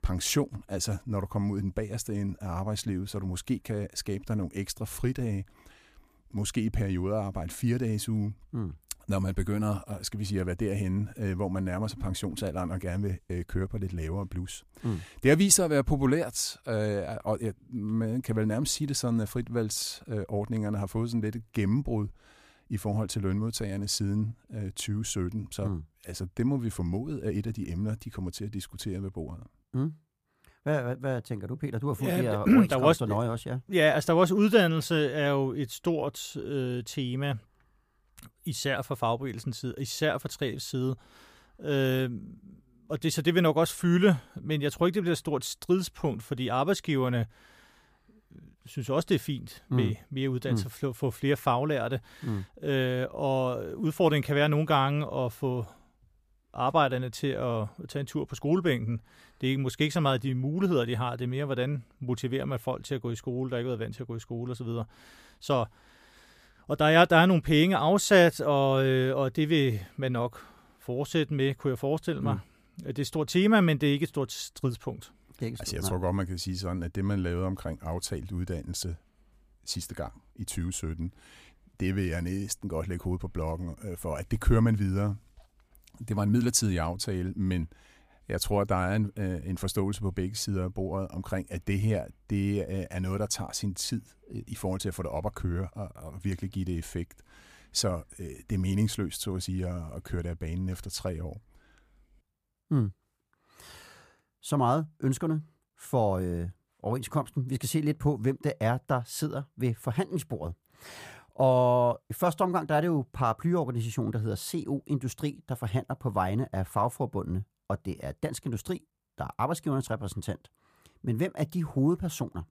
pension, altså når du kommer ud i den bagerste ende af arbejdslivet, så du måske kan skabe dig nogle ekstra fridage, måske i perioder arbejde fire dages uge, mm. når man begynder skal vi sige, at være derhen, øh, hvor man nærmer sig pensionsalderen og gerne vil øh, køre på lidt lavere blus. Mm. Det har vist sig at være populært, øh, og man kan vel nærmest sige det sådan, at fritvalgsordningerne øh, har fået sådan lidt et gennembrud i forhold til lønmodtagerne siden øh, 2017, så... Mm. Altså det må vi formode, er et af de emner, de kommer til at diskutere med borgerne mm. hvad, hvad, hvad tænker du, Peter? Du har fundet ja, det her der ønsker, var også, det, og også, nøje også, ja. Ja, altså der er også uddannelse, er jo et stort øh, tema, især fra fagbevægelsens side, især for træets side. Øh, og det, så det vil nok også fylde, men jeg tror ikke, det bliver et stort stridspunkt, fordi arbejdsgiverne øh, synes også, det er fint med mm. mere uddannelse mm. at få flere faglærte. Mm. Øh, og udfordringen kan være nogle gange at få arbejderne til at tage en tur på skolebænken. Det er måske ikke så meget de muligheder, de har, det er mere, hvordan motiverer man folk til at gå i skole, der er ikke har vant til at gå i skole, og så videre. Så, og der er, der er nogle penge afsat, og, øh, og det vil man nok fortsætte med, kunne jeg forestille mig. Mm. Det er et stort tema, men det er ikke et stort stridspunkt. Det er ikke stor altså, jeg problem. tror godt, man kan sige sådan, at det, man lavede omkring aftalt uddannelse sidste gang i 2017, det vil jeg næsten godt lægge hovedet på blokken, øh, for at det kører man videre. Det var en midlertidig aftale, men jeg tror, at der er en forståelse på begge sider af bordet omkring, at det her det er noget, der tager sin tid i forhold til at få det op at køre og virkelig give det effekt. Så det er meningsløst, så at sige, at køre det banen efter tre år. Hmm. Så meget ønskerne for overenskomsten. Vi skal se lidt på, hvem det er, der sidder ved forhandlingsbordet. Og i første omgang, der er det jo paraplyorganisationen, der hedder CO Industri, der forhandler på vegne af fagforbundene. Og det er Dansk Industri, der er arbejdsgivernes repræsentant. Men hvem er de hovedpersoner,